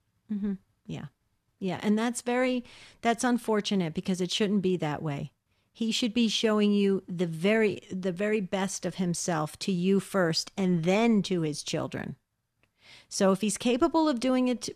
Yeah, yeah. And that's very—that's unfortunate because it shouldn't be that way. He should be showing you the very, the very best of himself to you first, and then to his children. So, if he's capable of doing it